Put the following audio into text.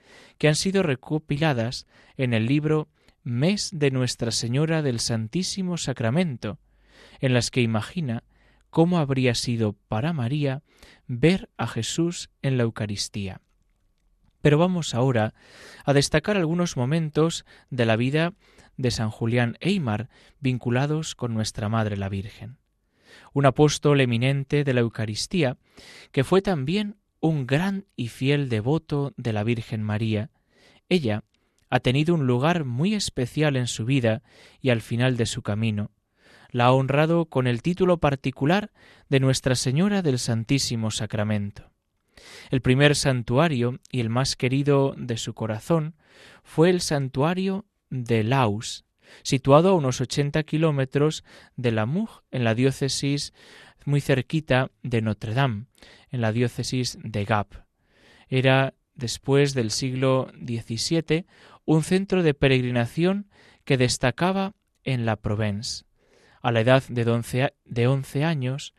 que han sido recopiladas en el libro mes de Nuestra Señora del Santísimo Sacramento en las que imagina cómo habría sido para María ver a Jesús en la Eucaristía pero vamos ahora a destacar algunos momentos de la vida de San Julián Eymar vinculados con nuestra madre la Virgen un apóstol eminente de la Eucaristía que fue también un gran y fiel devoto de la Virgen María ella ha tenido un lugar muy especial en su vida y al final de su camino. La ha honrado con el título particular de Nuestra Señora del Santísimo Sacramento. El primer santuario y el más querido de su corazón fue el santuario de Laus, situado a unos ochenta kilómetros de la Muj, en la diócesis muy cerquita de Notre Dame, en la diócesis de Gap. Era después del siglo XVII, un centro de peregrinación que destacaba en la Provence. A la edad de once años,